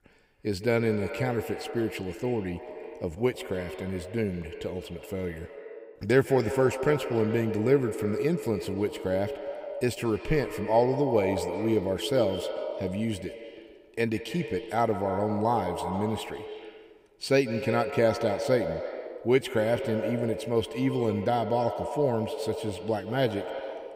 is done in the counterfeit spiritual authority of witchcraft and is doomed to ultimate failure. Therefore, the first principle in being delivered from the influence of witchcraft is to repent from all of the ways that we of ourselves have used it and to keep it out of our own lives and ministry. Satan cannot cast out Satan. Witchcraft, in even its most evil and diabolical forms, such as black magic,